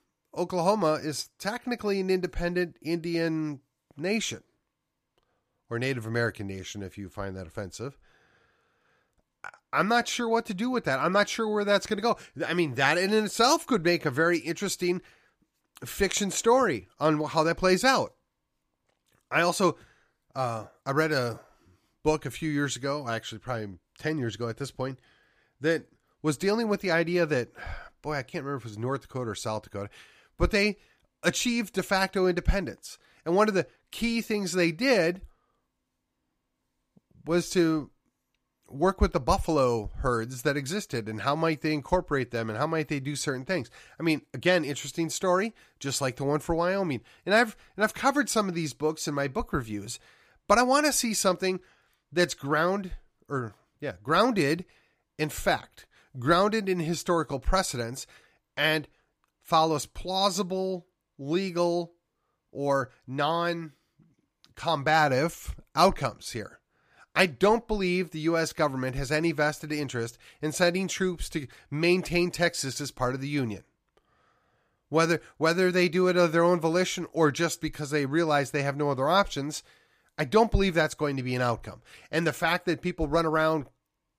Oklahoma is technically an independent Indian nation or Native American nation, if you find that offensive. I'm not sure what to do with that. I'm not sure where that's going to go. I mean, that in and itself could make a very interesting. A fiction story on how that plays out. I also, uh I read a book a few years ago, actually, probably 10 years ago at this point, that was dealing with the idea that, boy, I can't remember if it was North Dakota or South Dakota, but they achieved de facto independence. And one of the key things they did was to. Work with the buffalo herds that existed, and how might they incorporate them, and how might they do certain things? I mean again, interesting story, just like the one for wyoming and i've and I've covered some of these books in my book reviews, but I want to see something that's ground or yeah grounded in fact, grounded in historical precedents and follows plausible legal or non combative outcomes here. I don't believe the U.S government has any vested interest in sending troops to maintain Texas as part of the Union, whether Whether they do it of their own volition or just because they realize they have no other options, I don't believe that's going to be an outcome. And the fact that people run around